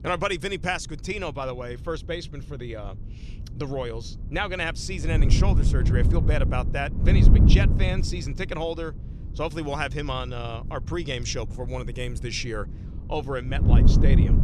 And our buddy Vinny Pascutino, by the way, first baseman for the uh, the Royals, now gonna have season ending shoulder surgery. I feel bad about that. Vinny's a big Jet fan, season ticket holder. So hopefully, we'll have him on uh, our pregame show before one of the games this year over at MetLife Stadium.